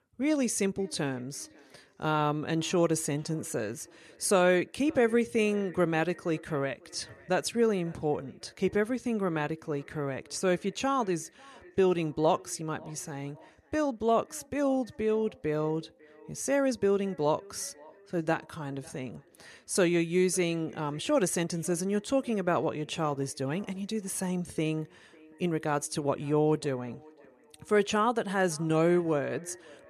really simple terms um, and shorter sentences. So keep everything grammatically correct. That's really important. Keep everything grammatically correct. So if your child is building blocks, you might be saying, build blocks build build build you know, sarah's building blocks so that kind of thing so you're using um, shorter sentences and you're talking about what your child is doing and you do the same thing in regards to what you're doing for a child that has no words